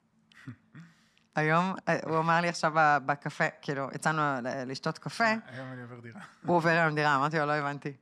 היום, הוא אמר לי עכשיו בקפה, כאילו, יצאנו לשתות קפה. היום אני עובר דירה. הוא עובר על דירה, אמרתי לו, לא הבנתי.